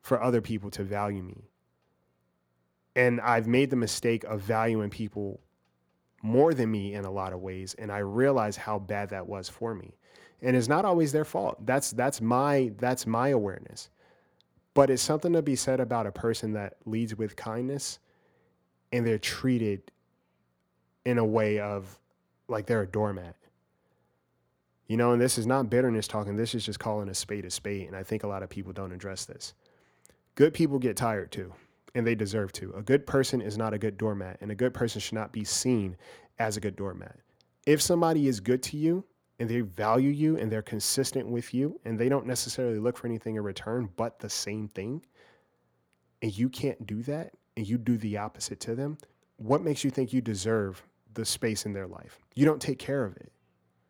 for other people to value me. And I've made the mistake of valuing people more than me in a lot of ways and I realize how bad that was for me and it's not always their fault. That's that's my that's my awareness. But it's something to be said about a person that leads with kindness and they're treated in a way of like they're a doormat. You know, and this is not bitterness talking. This is just calling a spade a spade. And I think a lot of people don't address this. Good people get tired too, and they deserve to. A good person is not a good doormat, and a good person should not be seen as a good doormat. If somebody is good to you and they value you and they're consistent with you and they don't necessarily look for anything in return but the same thing, and you can't do that and you do the opposite to them, what makes you think you deserve? the space in their life. You don't take care of it.